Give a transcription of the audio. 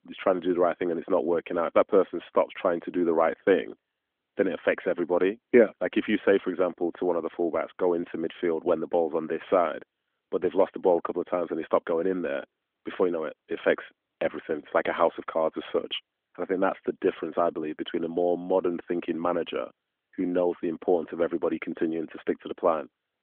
is trying to do the right thing and it's not working out, if that person stops trying to do the right thing, then it affects everybody. Yeah. Like if you say, for example, to one of the fullbacks, go into midfield when the ball's on this side, but they've lost the ball a couple of times and they stop going in there, before you know it, it affects everything. It's like a house of cards as such. And I think that's the difference, I believe, between a more modern thinking manager who knows the importance of everybody continuing to stick to the plan